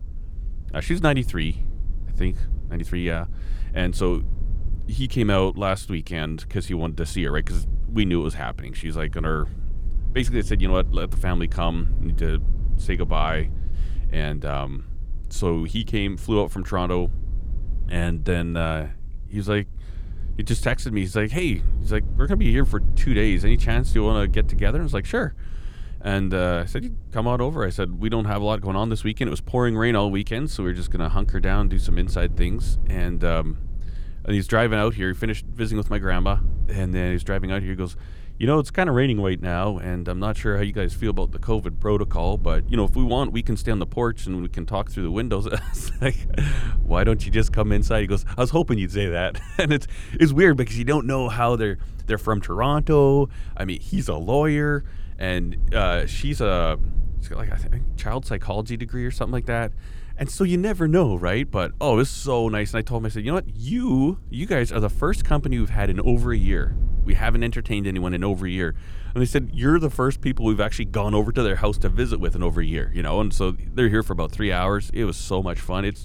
Uh, she's ninety three, I think ninety three. Yeah, and so he came out last weekend because he wanted to see her, right? Because we knew it was happening. She's like in her. Basically, I said you know what, let the family come, we need to say goodbye, and um, so he came, flew out from Toronto, and then uh, he's like, he just texted me. He's like, hey, he's like, we're gonna be here for two days. Any chance you want to get together? I was like, sure. And uh, I said, "You come out over." I said, "We don't have a lot going on this weekend. It was pouring rain all weekend, so we we're just going to hunker down, do some inside things." And, um, and he's driving out here. He finished visiting with my grandma, and then he's driving out here. He goes, "You know, it's kind of raining right now, and I'm not sure how you guys feel about the COVID protocol. But you know, if we want, we can stay on the porch and we can talk through the windows. like, Why don't you just come inside?" He goes, "I was hoping you'd say that." and it's it's weird because you don't know how they're they're from Toronto. I mean, he's a lawyer. And uh, she's, a, she's got like a child psychology degree or something like that. And so you never know, right? But, oh, it's so nice. And I told him, I said, you know what, you, you guys are the first company we've had in over a year. We haven't entertained anyone in over a year. And they said, you're the first people we've actually gone over to their house to visit with in over a year, you know. And so they're here for about three hours. It was so much fun. It's,